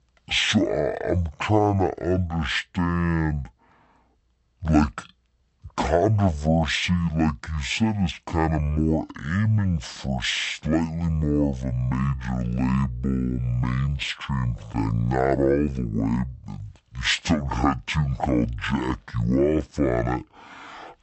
so i'm trying to understand like controversy like you said is kind of more aiming for slightly more of a major label mainstream thing not all the way but you still got a tune called jack you off on it